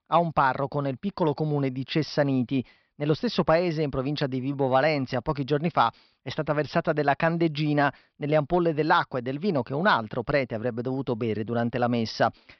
a un parroco nel piccolo comune di Cessaniti. Nello stesso paese, in provincia di Vibo Valencia, pochi giorni fa è stata versata della candeggina nelle ampolle dell'acqua e del vino che un altro prete avrebbe dovuto bere durante la messa.